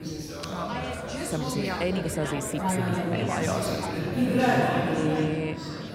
Sellaisia, joo, ei niin sellaisia sipsidippejä, Jep. vaan joo, se olisi ihan niin.